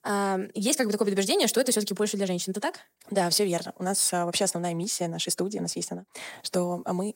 Есть, как бы, такое предубеждение, что это все-таки больше для женщин, это так? Да, все верно. У нас а, вообще основная миссия нашей студии, у нас есть она, что мы